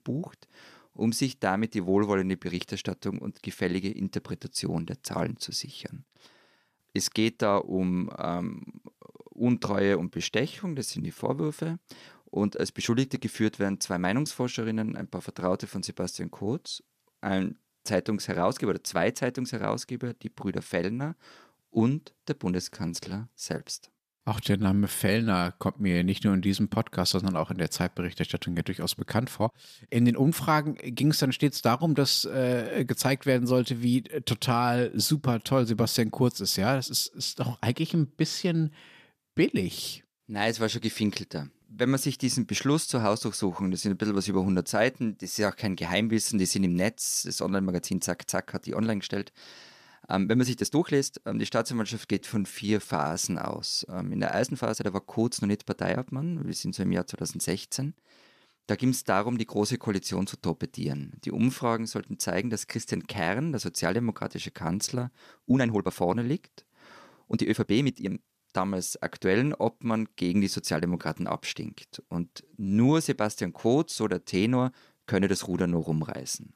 um sich damit die wohlwollende Berichterstattung und gefällige Interpretation der Zahlen zu sichern es geht da um ähm, Untreue und Bestechung das sind die Vorwürfe und als Beschuldigte geführt werden zwei Meinungsforscherinnen ein paar Vertraute von Sebastian Kurz ein Zeitungsherausgeber oder zwei Zeitungsherausgeber, die Brüder Fellner und der Bundeskanzler selbst. Auch der Name Fellner kommt mir nicht nur in diesem Podcast, sondern auch in der Zeitberichterstattung ja durchaus bekannt vor. In den Umfragen ging es dann stets darum, dass äh, gezeigt werden sollte, wie total super toll Sebastian Kurz ist. Ja, das ist, ist doch eigentlich ein bisschen billig. Nein, es war schon gefinkelter. Wenn man sich diesen Beschluss zur Hausdurchsuchung, das sind ein bisschen was über 100 Seiten, das ist ja auch kein Geheimwissen, die sind im Netz, das Online-Magazin Zack-Zack hat die online gestellt. Wenn man sich das durchliest, die Staatsanwaltschaft geht von vier Phasen aus. In der ersten Phase, da war Kurz noch nicht parteiabmann wir sind so im Jahr 2016, da ging es darum, die große Koalition zu torpedieren. Die Umfragen sollten zeigen, dass Christian Kern, der sozialdemokratische Kanzler, uneinholbar vorne liegt und die ÖVP mit ihrem damals aktuellen ob man gegen die Sozialdemokraten abstinkt. Und nur Sebastian Kurz oder so Tenor könne das Ruder nur rumreißen.